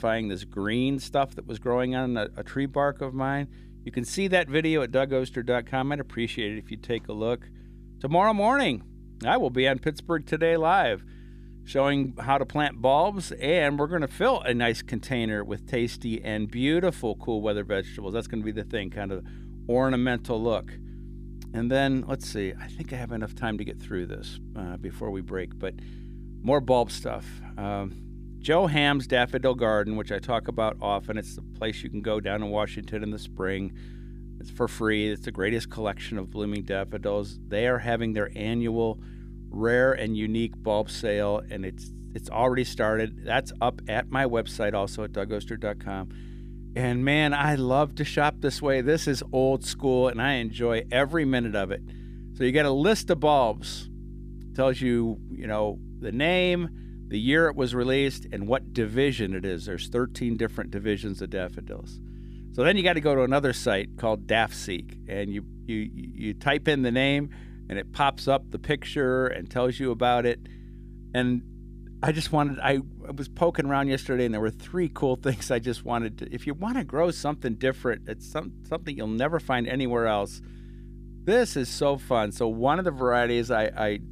this green stuff that was growing on a, a tree bark of mine you can see that video at dougoster.com i'd appreciate it if you take a look tomorrow morning i will be on pittsburgh today live showing how to plant bulbs and we're going to fill a nice container with tasty and beautiful cool weather vegetables that's going to be the thing kind of ornamental look and then let's see i think i have enough time to get through this uh, before we break but more bulb stuff um, Joe Ham's Daffodil Garden, which I talk about often. It's the place you can go down in Washington in the spring. It's for free. It's the greatest collection of blooming daffodils. They are having their annual rare and unique bulb sale, and it's it's already started. That's up at my website, also at Dougoster.com. And man, I love to shop this way. This is old school, and I enjoy every minute of it. So you get a list of bulbs. It tells you, you know, the name. The year it was released and what division it is. There's 13 different divisions of Daffodils. So then you got to go to another site called Daffseek. And you you you type in the name and it pops up the picture and tells you about it. And I just wanted I, I was poking around yesterday and there were three cool things I just wanted to. If you want to grow something different, it's some, something you'll never find anywhere else. This is so fun. So one of the varieties I I